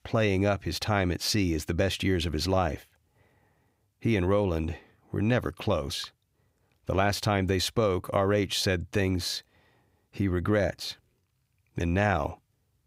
playing up his time at sea as the best years of his life. He and Roland were never close. The last time they spoke, R.H. said things he regrets, and now